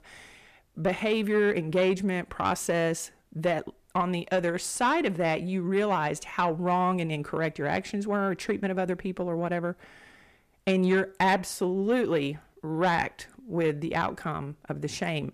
behavior engagement process that on the other side of that you realized how wrong and incorrect your actions were or treatment of other people or whatever and you're absolutely racked with the outcome of the shame